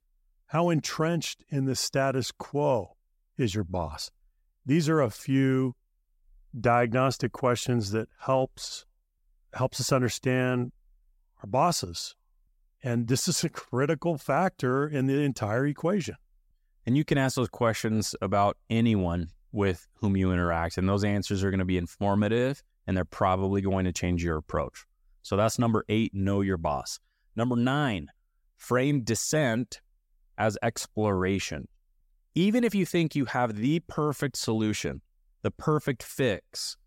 how entrenched in the status quo is your boss? these are a few diagnostic questions that helps, helps us understand our bosses. and this is a critical factor in the entire equation. and you can ask those questions about anyone with whom you interact and those answers are going to be informative and they're probably going to change your approach so that's number eight know your boss number nine frame dissent as exploration even if you think you have the perfect solution the perfect fix